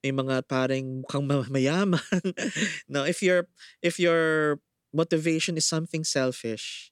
may mga pareng mukhang mayaman. no, if your if your motivation is something selfish,